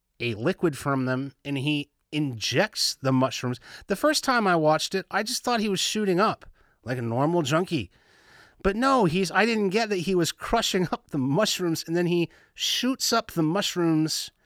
a liquid from them and he injects the mushrooms. The first time I watched it, I just thought he was shooting up like a normal junkie. But no, he's I didn't get that he was crushing up the mushrooms and then he shoots up the mushrooms